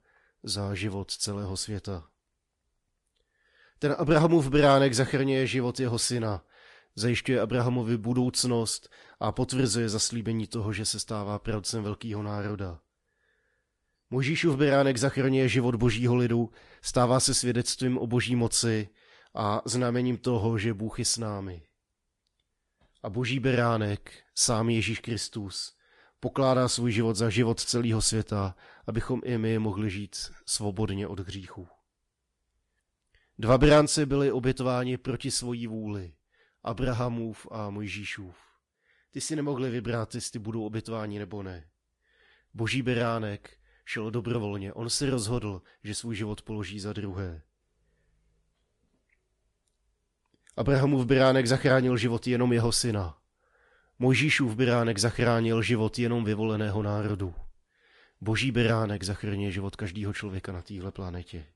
za život celého světa. Ten Abrahamův bránek zachrňuje život jeho syna, zajišťuje Abrahamovi budoucnost a potvrzuje zaslíbení toho, že se stává pravcem velkého národa. Mojžíšův beránek zachrňuje život božího lidu, stává se svědectvím o boží moci a znamením toho, že Bůh je s námi. A boží beránek, sám Ježíš Kristus, pokládá svůj život za život celého světa, abychom i my mohli žít svobodně od hříchů. Dva bránci byli obětováni proti svojí vůli, Abrahamův a Mojžíšův. Ty si nemohli vybrat, jestli budou obětováni nebo ne. Boží beránek šel dobrovolně, on si rozhodl, že svůj život položí za druhé. Abrahamův beránek zachránil život jenom jeho syna, Mojžíšův bránek zachránil život jenom vyvoleného národu. Boží bránek zachrání život každého člověka na téhle planetě.